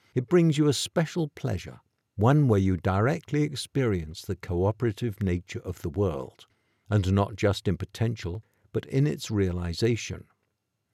it brings you a special pleasure, one where you directly experience the cooperative nature of the world, and not just in potential, but in its realization.